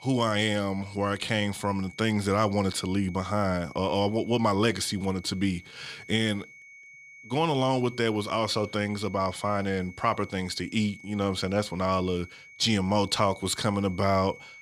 who I am, where I came from, and the things that I wanted to leave behind, or, or what my legacy wanted to be. And going along with that was also things about finding proper things to eat. You know what I'm saying? That's when all the GMO talk was coming about.